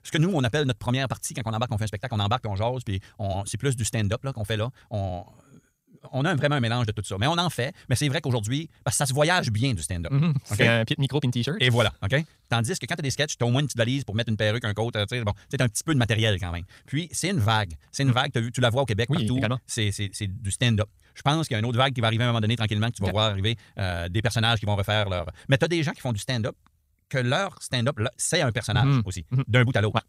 Ce que nous on appelle notre première partie quand on embarque, quand on fait un spectacle, on embarque puis on jase puis on, c'est plus du stand-up là, qu'on fait là. On, on a vraiment un mélange de tout ça, mais on en fait. Mais c'est vrai qu'aujourd'hui. Parce que ça se voyage bien du stand-up. C'est mm-hmm. okay. un euh, p- micro une p- t shirt Et voilà. Okay. Tandis que quand tu as des sketchs, tu as au moins une petite valise pour mettre une perruque, un coat. Tu sais, bon, un petit peu de matériel quand même. Puis, c'est une vague. C'est une mm. vague, t'as vu, tu la vois au Québec oui, partout. tout. Oui, également. C'est, c'est, c'est du stand-up. Je pense qu'il y a une autre vague qui va arriver à un moment donné tranquillement que tu vas okay. voir arriver. Euh, des personnages qui vont refaire leur... Mais t'as des gens qui font du stand-up que leur stand-up, là, c'est un personnage mm-hmm. aussi, mm-hmm. d'un bout à l'autre.